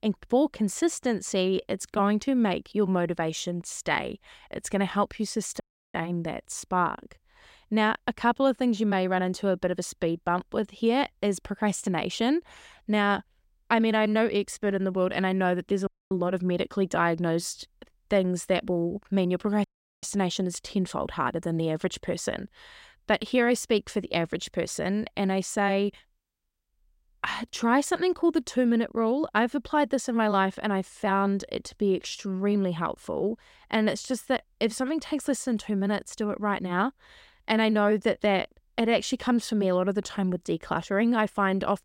And for consistency, it's going to make your motivation stay, it's going to help you sustain that spark now a couple of things you may run into a bit of a speed bump with here is procrastination now i mean i'm no expert in the world and i know that there's a lot of medically diagnosed things that will mean your procrastination is tenfold harder than the average person but here i speak for the average person and i say try something called the two minute rule i've applied this in my life and i found it to be extremely helpful and it's just that if something takes less than two minutes do it right now and I know that that it actually comes for me a lot of the time with decluttering. I find